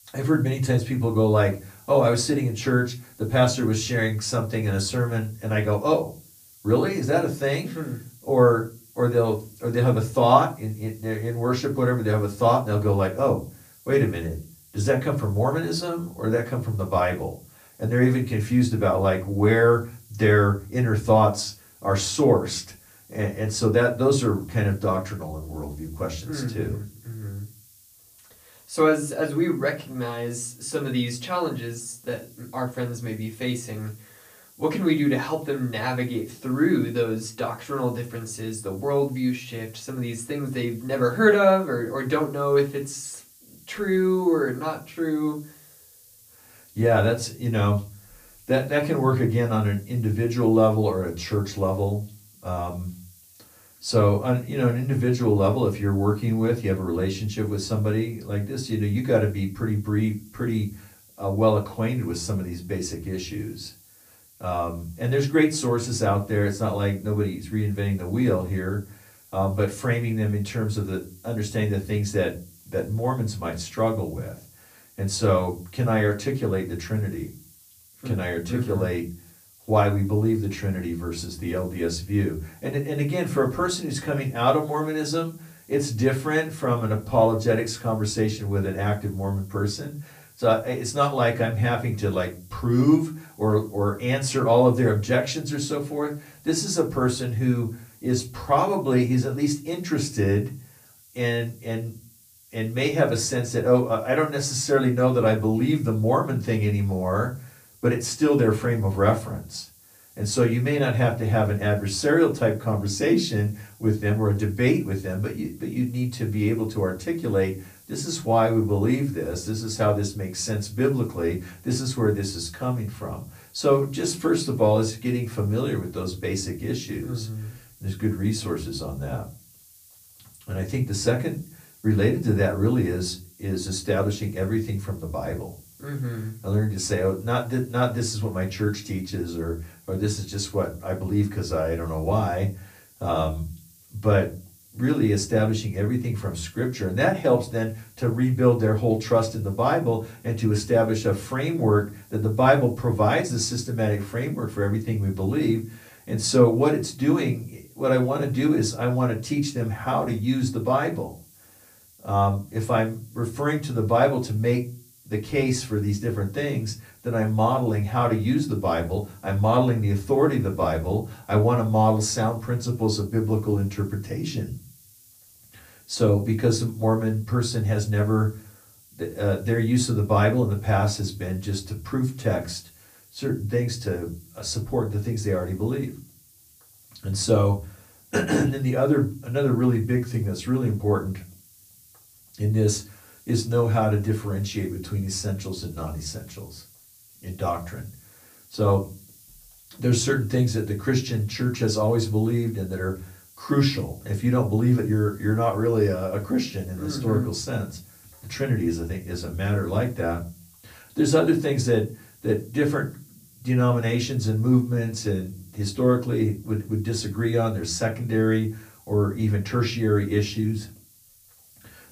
I've heard many times people go like, "Oh, I was sitting in church. The pastor was sharing something in a sermon." And I go, "Oh, really? Is that a thing?" Hmm. Or or they'll, or they have a thought in in, in worship, whatever. They have a thought, and they'll go like, "Oh, wait a minute. Does that come from Mormonism, or does that come from the Bible?" And they're even confused about like where their inner thoughts are sourced. And, and so that those are kind of doctrinal and worldview questions mm-hmm, too. Mm-hmm. So as as we recognize some of these challenges that our friends may be facing what can we do to help them navigate through those doctrinal differences the worldview shift some of these things they've never heard of or, or don't know if it's true or not true yeah that's you know that, that can work again on an individual level or at a church level um, so on you know an individual level if you're working with you have a relationship with somebody like this you know you've got to be pretty pretty uh, well acquainted with some of these basic issues um, and there's great sources out there. It's not like nobody's reinventing the wheel here, um, but framing them in terms of the understanding the things that, that Mormons might struggle with. And so can I articulate the Trinity? Can I articulate, why we believe the Trinity versus the LDS view. And And again, for a person who's coming out of Mormonism, it's different from an apologetics conversation with an active Mormon person. So I, it's not like I'm having to like prove or or answer all of their objections or so forth. This is a person who is probably, he's at least interested and in, and in, in may have a sense that, oh, I don't necessarily know that I believe the Mormon thing anymore but it's still their frame of reference. And so you may not have to have an adversarial type conversation with them or a debate with them, but, you, but you'd need to be able to articulate, this is why we believe this, this is how this makes sense biblically, this is where this is coming from. So just first of all is getting familiar with those basic issues. Mm-hmm. There's good resources on that. And I think the second related to that really is, is establishing everything from the Bible. Mm-hmm. I learned to say, oh, not th- not this is what my church teaches, or or this is just what I believe because I don't know why. Um, but really establishing everything from Scripture, and that helps then to rebuild their whole trust in the Bible and to establish a framework that the Bible provides the systematic framework for everything we believe. And so, what it's doing, what I want to do is, I want to teach them how to use the Bible. Um, if I'm referring to the Bible to make the case for these different things. Then I'm modeling how to use the Bible. I'm modeling the authority of the Bible. I want to model sound principles of biblical interpretation. So, because the Mormon person has never, uh, their use of the Bible in the past has been just to proof text certain things to support the things they already believe. And so, and then the other another really big thing that's really important in this. Is know how to differentiate between essentials and non-essentials in doctrine. So, there's certain things that the Christian Church has always believed in that are crucial. If you don't believe it, you're you're not really a, a Christian in the mm-hmm. historical sense. The Trinity is a think is a matter like that. There's other things that that different denominations and movements and historically would would disagree on. There's secondary or even tertiary issues.